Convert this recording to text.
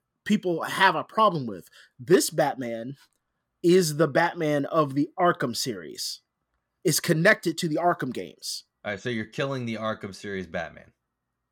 people have a problem with. This Batman is the Batman of the Arkham series. Is connected to the Arkham games. Alright, so you're killing the Arkham series Batman.